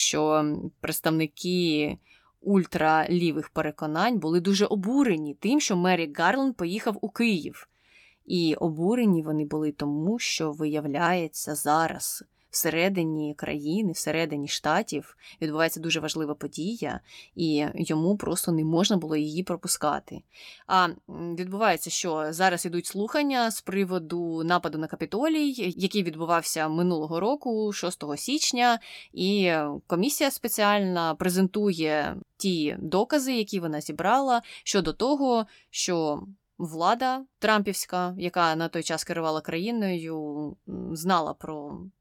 що представники. Ультралівих переконань були дуже обурені тим, що Мерік Гарлан поїхав у Київ. І обурені вони були тому, що, виявляється, зараз. Всередині країни, всередині штатів, відбувається дуже важлива подія, і йому просто не можна було її пропускати. А відбувається, що зараз ідуть слухання з приводу нападу на капітолій, який відбувався минулого року, 6 січня, і комісія спеціально презентує ті докази, які вона зібрала щодо того, що Влада Трампівська, яка на той час керувала країною, знала про